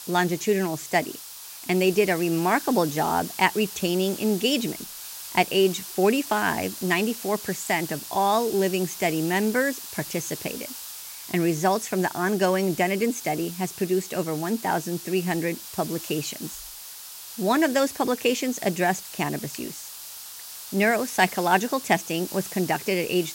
longitudinal study, and they did a remarkable job at retaining engagement. At age 45, 94% of all living study members participated. And results from the ongoing Dunedin study has produced over 1300 publications. One of those publications addressed cannabis use. Neuropsychological testing was conducted at age